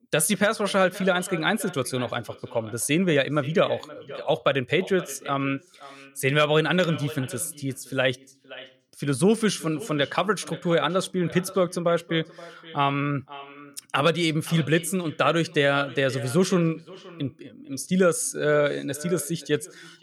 dass die Pass halt viele 1 gegen 1-Situationen auch einfach bekommen, das sehen wir ja immer wieder, auch auch bei den Patriots. Ähm, sehen wir aber auch in anderen Defenses, die jetzt vielleicht philosophisch von von der Coverage-Struktur her anders spielen, Pittsburgh zum Beispiel. Ähm, aber die eben viel blitzen und dadurch, der der sowieso schon in, im Steelers, äh, in der Steelers-Sicht jetzt